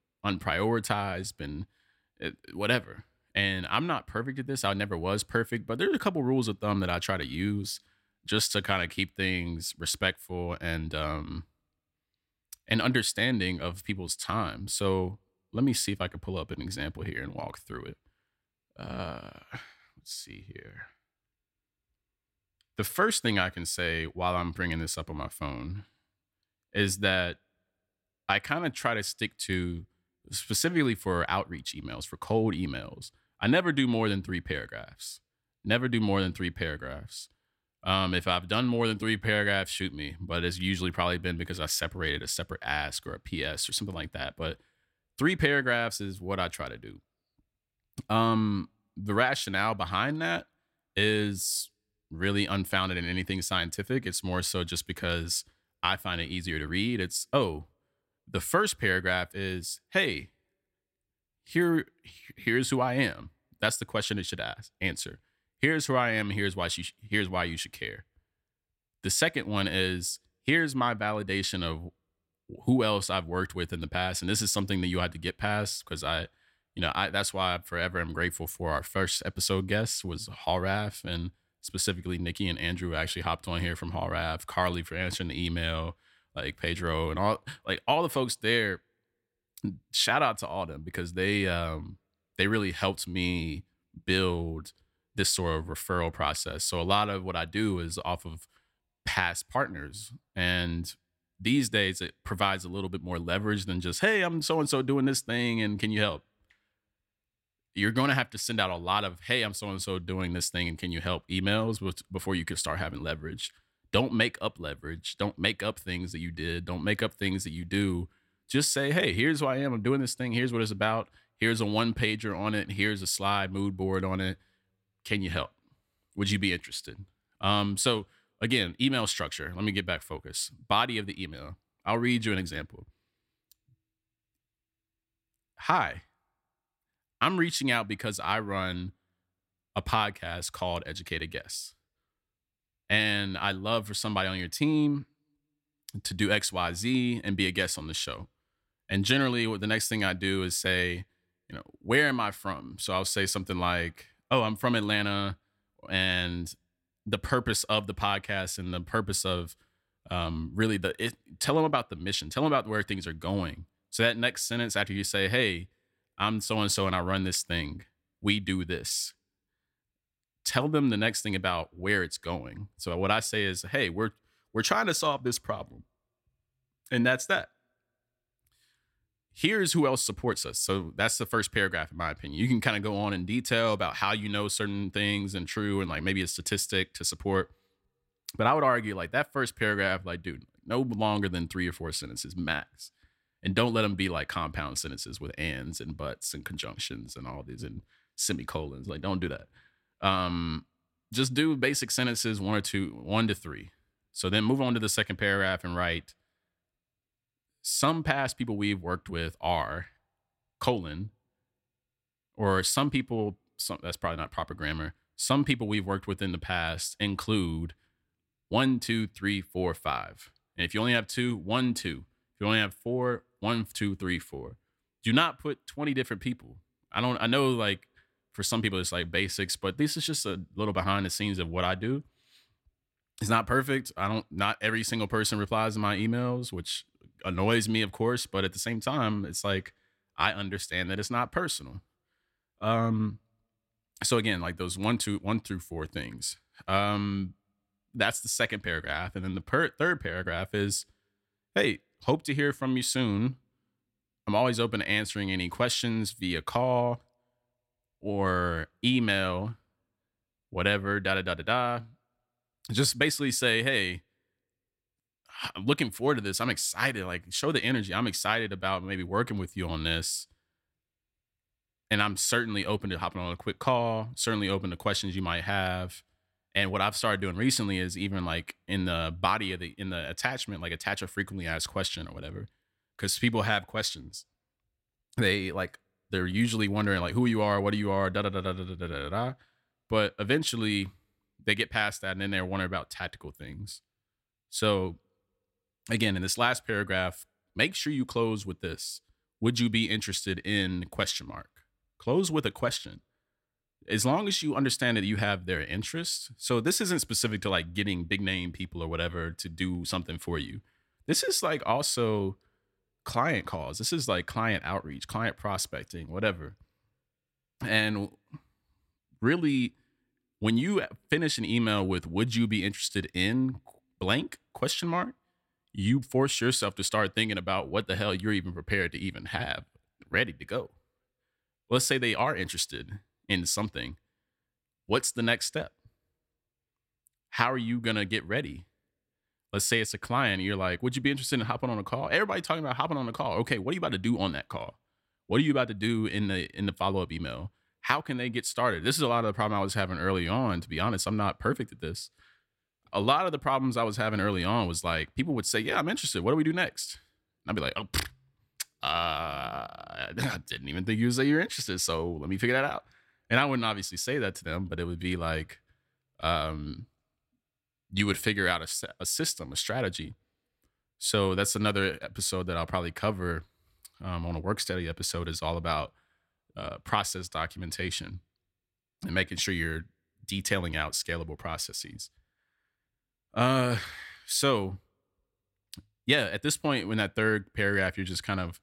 unprioritized been whatever and i'm not perfect at this i never was perfect but there's a couple of rules of thumb that i try to use just to kind of keep things respectful and um an understanding of people's time. So, let me see if I could pull up an example here and walk through it. Uh, let's see here. The first thing I can say while I'm bringing this up on my phone is that I kind of try to stick to specifically for outreach emails, for cold emails, I never do more than 3 paragraphs. Never do more than 3 paragraphs. Um, if i've done more than three paragraphs shoot me but it's usually probably been because i separated a separate ask or a ps or something like that but three paragraphs is what i try to do um, the rationale behind that is really unfounded in anything scientific it's more so just because i find it easier to read it's oh the first paragraph is hey here, here's who i am that's the question it should ask answer Here's who I am, and here's why she sh- here's why you should care. The second one is here's my validation of who else I've worked with in the past. And this is something that you had to get past. Cause I, you know, I, that's why I forever am grateful for our first episode guests was Hall Raff And specifically Nikki and Andrew actually hopped on here from Hall Raff. Carly for answering the email, like Pedro and all like all the folks there. Shout out to all them because they um they really helped me build. This sort of referral process. So, a lot of what I do is off of past partners. And these days, it provides a little bit more leverage than just, hey, I'm so and so doing this thing and can you help? You're going to have to send out a lot of, hey, I'm so and so doing this thing and can you help emails with, before you can start having leverage. Don't make up leverage. Don't make up things that you did. Don't make up things that you do. Just say, hey, here's who I am. I'm doing this thing. Here's what it's about. Here's a one pager on it. Here's a slide mood board on it can you help would you be interested um, so again email structure let me get back focus body of the email i'll read you an example hi i'm reaching out because i run a podcast called educated guests and i love for somebody on your team to do xyz and be a guest on the show and generally what the next thing i do is say you know where am i from so i'll say something like Oh, i'm from atlanta and the purpose of the podcast and the purpose of um, really the it, tell them about the mission tell them about where things are going so that next sentence after you say hey i'm so and so and i run this thing we do this tell them the next thing about where it's going so what i say is hey we're we're trying to solve this problem and that's that Here's who else supports us. So that's the first paragraph, in my opinion. You can kind of go on in detail about how you know certain things and true, and like maybe a statistic to support. But I would argue, like that first paragraph, like, dude, no longer than three or four sentences, max. And don't let them be like compound sentences with ands and buts and conjunctions and all these and semicolons. Like, don't do that. Um, just do basic sentences one or two, one to three. So then move on to the second paragraph and write. Some past people we've worked with are colon or some people. Some, that's probably not proper grammar. Some people we've worked with in the past include one, two, three, four, five. And if you only have two, one, two. If you only have four, one, two, three, four. Do not put twenty different people. I don't. I know, like, for some people, it's like basics, but this is just a little behind the scenes of what I do. It's not perfect. I don't. Not every single person replies to my emails, which. Annoys me, of course, but at the same time, it's like I understand that it's not personal. Um, So again, like those one-two, one-through-four things. Um, That's the second paragraph, and then the per- third paragraph is, "Hey, hope to hear from you soon. I'm always open to answering any questions via call or email, whatever. Da da da da da. Just basically say, hey." I'm looking forward to this. I'm excited. Like, show the energy. I'm excited about maybe working with you on this. And I'm certainly open to hopping on a quick call, certainly open to questions you might have. And what I've started doing recently is even like in the body of the in the attachment, like attach a frequently asked question or whatever. Cause people have questions. They like they're usually wondering like who you are, what do you are, da-da-da-da-da-da-da-da-da. But eventually they get past that and then they're wondering about tactical things. So Again in this last paragraph make sure you close with this would you be interested in question mark close with a question as long as you understand that you have their interest so this isn't specific to like getting big name people or whatever to do something for you this is like also client calls this is like client outreach client prospecting whatever and really when you finish an email with would you be interested in blank question mark you force yourself to start thinking about what the hell you're even prepared to even have ready to go. Let's say they are interested in something. What's the next step? How are you going to get ready? Let's say it's a client, and you're like, "Would you be interested in hopping on a call?" Everybody talking about hopping on a call. Okay, what are you about to do on that call? What are you about to do in the in the follow-up email? How can they get started? This is a lot of the problem I was having early on, to be honest, I'm not perfect at this. A lot of the problems I was having early on was like people would say, "Yeah, I'm interested. What do we do next?" And I'd be like, "Oh, uh, I didn't even think you said you're interested. So let me figure that out." And I wouldn't obviously say that to them, but it would be like, um, "You would figure out a, a system, a strategy." So that's another episode that I'll probably cover um, on a work study episode. Is all about uh, process documentation and making sure you're detailing out scalable processes. Uh, so yeah, at this point, when that third paragraph, you're just kind of